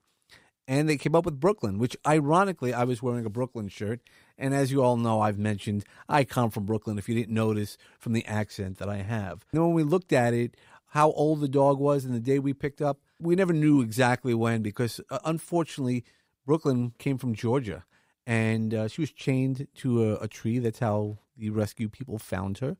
And they came up with Brooklyn, which ironically I was wearing a Brooklyn shirt, and as you all know, I've mentioned I come from Brooklyn, if you didn't notice from the accent that I have. And when we looked at it, how old the dog was, in the day we picked up. We never knew exactly when because, uh, unfortunately, Brooklyn came from Georgia and uh, she was chained to a, a tree. That's how the rescue people found her